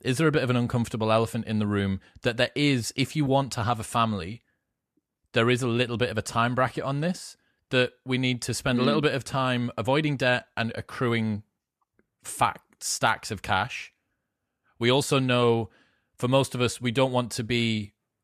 is there a bit of an uncomfortable elephant in the room that there is, if you want to have a family, there is a little bit of a time bracket on this, that we need to spend mm-hmm. a little bit of time avoiding debt and accruing fat stacks of cash. we also know, for most of us, we don't want to be